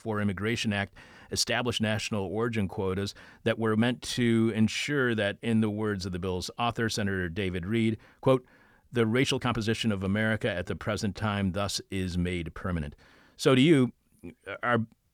Immigration Act established national origin quotas that were meant to ensure that, in the words of the bill's author, Senator David Reed, quote, the racial composition of America at the present time thus is made permanent. So, do you are